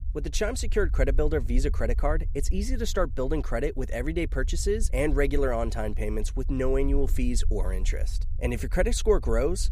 With the Chime Secured Credit Builder Visa credit card, it's easy to start building credit with everyday purchases and regular on time payments with no annual fees or interest. And if your credit score grows,